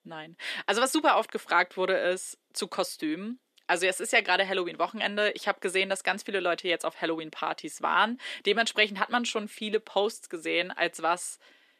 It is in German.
Nein. Also was super oft gefragt wurde, ist zu Kostümen. Also es ist ja gerade Halloween-Wochenende. Ich habe gesehen, dass ganz viele Leute jetzt auf Halloween-Partys waren. Dementsprechend hat man schon viele Posts gesehen, als was